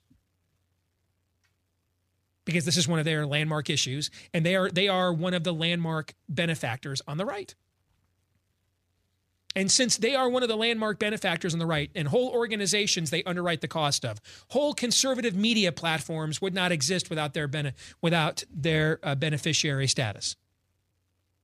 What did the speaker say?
because this is one of their landmark issues and they are they are one of the landmark benefactors on the right. And since they are one of the landmark benefactors on the right and whole organizations they underwrite the cost of, whole conservative media platforms would not exist without their bene, without their uh, beneficiary status